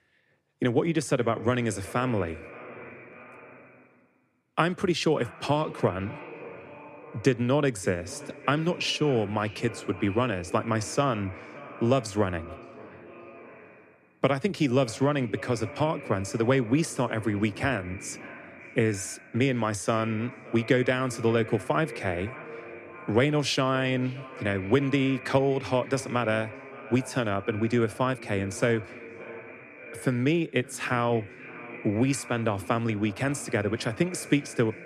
you know what you just said about running as a family i'm pretty sure if parkrun did not exist i'm not sure my kids would be runners like my son loves running but I think he loves running because of park runs. So the way we start every weekend is me and my son, we go down to the local 5K, rain or shine, you know, windy, cold, hot, doesn't matter. We turn up and we do a 5K. And so for me, it's how we spend our family weekends together, which I think speaks to